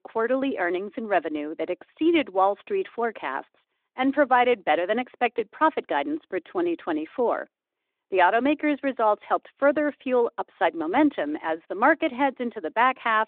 quarterly earnings and revenue that exceeded Wall Street forecasts and provided better than expected profit guidance for 2024. The automakers' results helped further fuel upside momentum as the market heads into the back